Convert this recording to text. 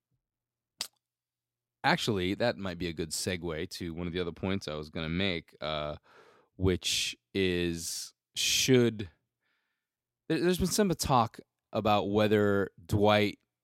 actually that might be a good segue to one of the other points I was going to make uh which is should there's been some talk about whether Dwight